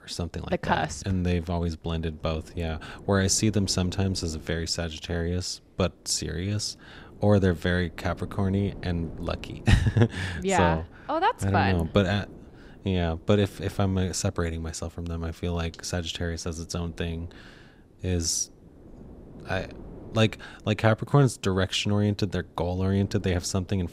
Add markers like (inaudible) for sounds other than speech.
or something like the that, and they've always blended both. Yeah, where I see them sometimes as a very Sagittarius but serious, or they're very Capricorny and lucky. (laughs) yeah. So, oh, that's I fun. Don't know. But. at yeah but if, if i'm uh, separating myself from them i feel like sagittarius has its own thing is I like like capricorn is direction oriented they're goal oriented they have something in